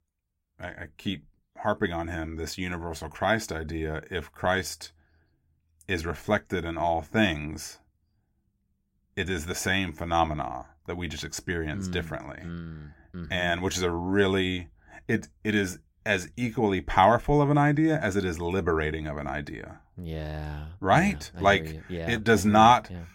I keep harping on him, this universal Christ idea. If Christ is reflected in all things, it is the same phenomena that we just experience mm, differently. Mm, mm-hmm. And which is a really it it is as equally powerful of an idea as it is liberating of an idea. Yeah. Right? Yeah, like yeah, it does not